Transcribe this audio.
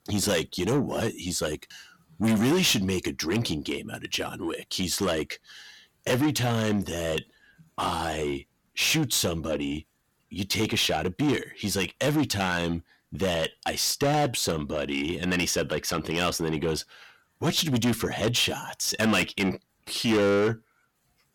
he's like, "You know what?" He's like, "We really should make a drinking game out of John Wick." He's like, "Every time that I shoot somebody, you take a shot of beer." He's like, "Every time that I stab somebody," and then he said like something else, and then he goes, "What should we do for headshots?" And like, in pure,